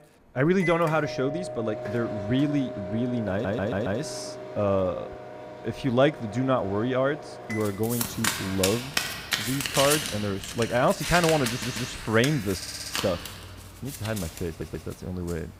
I really don't know how to show these, but like they're really, really nice. Uh, if you like the Do Not Worry art, you are going to love these cards. And there's like I honestly kind of want to just frame this stuff. I need to hide my face. That's the only way